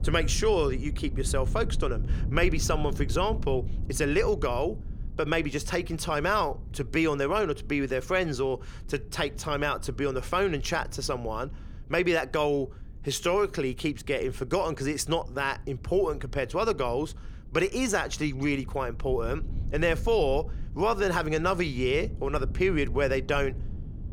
to make sure that you keep yourself focused on them. Maybe someone, for example, it's a little goal, but maybe just taking time out to be on their own or to be with their friends or to take time out to be on the phone and chat to someone. Maybe that goal historically it keeps getting forgotten because it's not that important compared to other goals but it is actually really quite important and therefore rather than having another year or another period where they don't